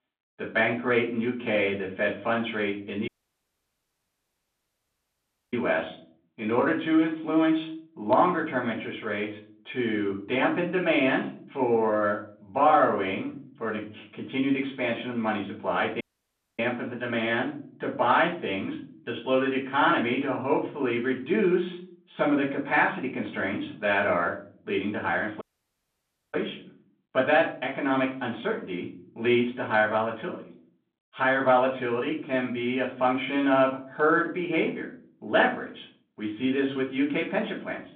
the bank rate in the UK, the Fed funds rate in the US, in order to influence longer term interest rates to dampen demand for borrowing for a continued expansion of the money supply, dampen the demand. To buy things, to slow the economy, to hopefully reduce some of the capacity constraints that are leading to higher inflation. But that economic uncertainty leads to higher volatility. Higher volatility can be a function of herd behavior, leverage. We see this with UK pension plans.